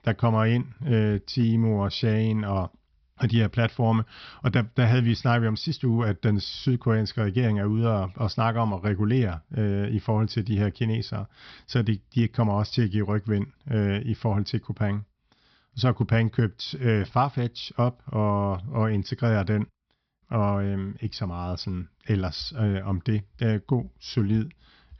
der kommer ind. Æ, Timo og Shane og, og de her platforme. Og der, der havde vi snakket om sidste uge, at den sydkoreanske regering er ude og, og snakke om at regulere æ, i forhold til de her kinesere, så de, de kommer også til at give rygvind æ, i forhold til Kupang. Så har Kupang købt æ, Farfetch op og, og integrerer den. Og æ, ikke så meget sådan, ellers æ, om det. Det er god, solid.